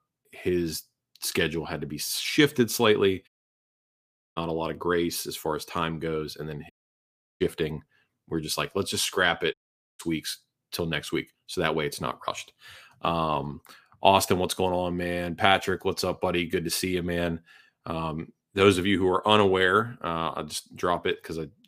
uh, his schedule had to be shifted slightly, not a lot of grace as far as time goes, and then him shifting. We're just like, let's just scrap it next week's till next week. So that way it's not rushed. Um, Austin, what's going on, man? Patrick, what's up, buddy? Good to see you, man. Um, those of you who are unaware, I uh, will just drop it because I